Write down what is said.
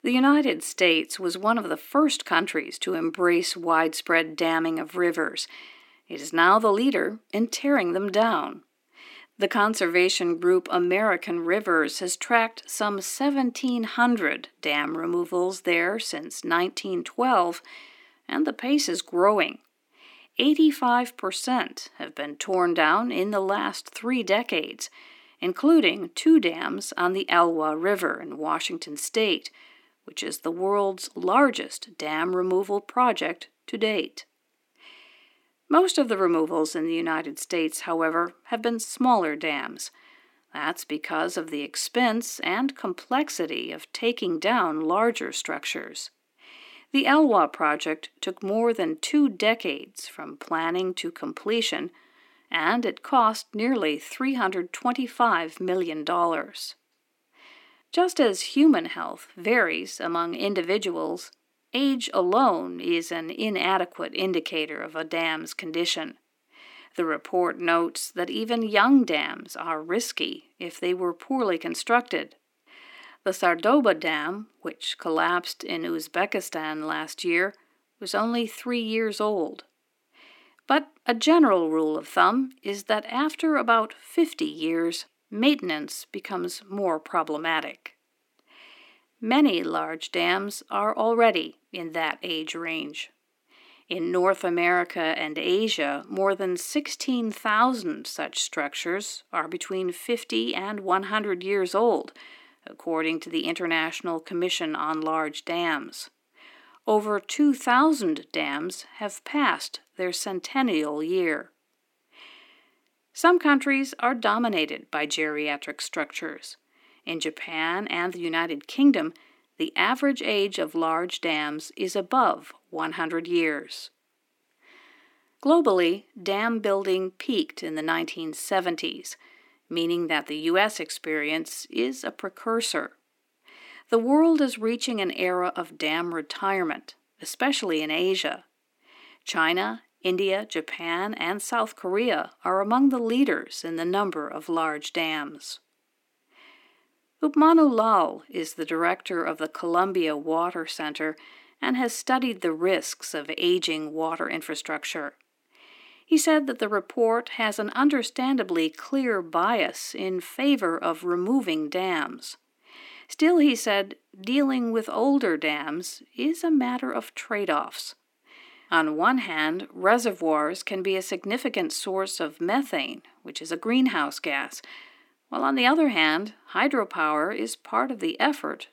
The United States was one of the first countries to embrace widespread damming of rivers. It is now the leader in tearing them down. The conservation group American Rivers has tracked some 1,700 dam removals there since 1912, and the pace is growing. 85% have been torn down in the last three decades including two dams on the elwha river in washington state which is the world's largest dam removal project to date most of the removals in the united states however have been smaller dams that's because of the expense and complexity of taking down larger structures the elwha project took more than two decades from planning to completion and it cost nearly $325 million. Just as human health varies among individuals, age alone is an inadequate indicator of a dam's condition. The report notes that even young dams are risky if they were poorly constructed. The Sardoba Dam, which collapsed in Uzbekistan last year, was only three years old. A general rule of thumb is that after about 50 years, maintenance becomes more problematic. Many large dams are already in that age range. In North America and Asia, more than 16,000 such structures are between 50 and 100 years old, according to the International Commission on Large Dams. Over 2,000 dams have passed their centennial year. Some countries are dominated by geriatric structures. In Japan and the United Kingdom, the average age of large dams is above 100 years. Globally, dam building peaked in the 1970s, meaning that the U.S. experience is a precursor. The world is reaching an era of dam retirement, especially in Asia. China, India, Japan, and South Korea are among the leaders in the number of large dams. Upmanu Lal is the director of the Columbia Water Center and has studied the risks of aging water infrastructure. He said that the report has an understandably clear bias in favor of removing dams. Still, he said, dealing with older dams is a matter of trade offs. On one hand, reservoirs can be a significant source of methane, which is a greenhouse gas, while on the other hand, hydropower is part of the effort